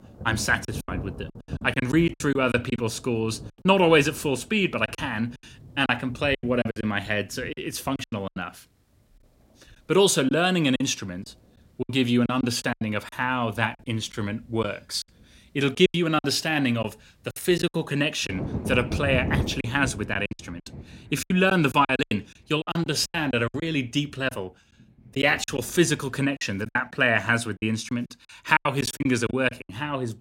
I'm satisfied with them. I can read through other people's scores, not always at full speed, but I can, and I can play whatever's in my head, so it's functional enough. But also, learning an instrument will give you an understanding of how that instrument works. It'll give you an understanding of the physical connection that a player actually has with that instrument. If you learn the violin, you'll understand at a really deep level the actual physical connection that that player has with the instrument, how his fingers are working, how his